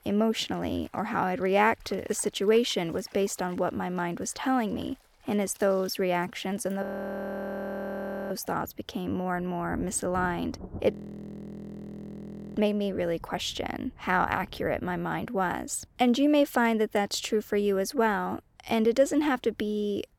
emotionally or how I'd react to a situation was based on what my mind was telling me. And as those reactions and those thoughts became more and more misaligned, it made me really question how accurate my mind was. And you may find that that's true for you as well. And it doesn't have to be